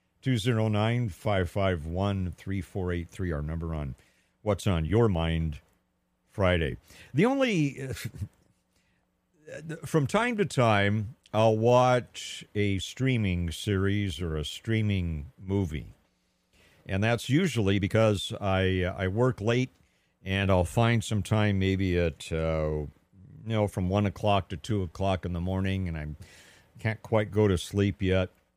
two zero nine five five one three four eight three our number on. What's on your Mind Friday? The only from time to time, I'll watch a streaming series or a streaming movie. And that's usually because I, I work late and i'll find some time maybe at uh, you know from one o'clock to two o'clock in the morning and i can't quite go to sleep yet